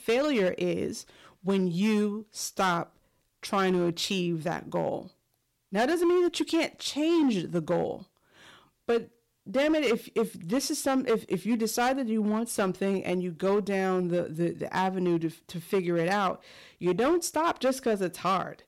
failure is when you stop trying to achieve that goal. Now it doesn't mean that you can't change the goal. But Damn it, if, if this is some if, if you decide that you want something and you go down the, the, the avenue to to figure it out, you don't stop just because it's hard.